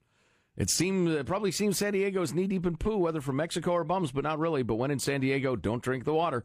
It, seemed, it probably seems San Diego's knee deep in poo, whether from Mexico or bums, but not really. But when in San Diego, don't drink the water.